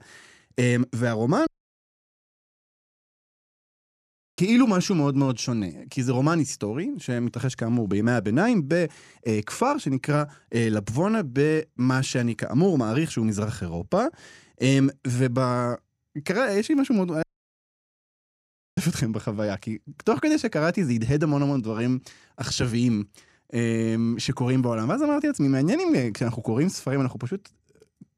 אה, והרומן כאילו משהו מאוד מאוד שונה, כי זה רומן היסטורי שמתרחש כאמור בימי הביניים בכפר שנקרא לבוונה, במה שאני כאמור מעריך שהוא מזרח אירופה. ובקרא, יש לי משהו מאוד, היה אשתף אתכם בחוויה, כי תוך כדי שקראתי זה הדהד המון המון דברים עכשוויים שקורים בעולם. ואז אמרתי לעצמי, מעניין אם כשאנחנו קוראים ספרים אנחנו פשוט...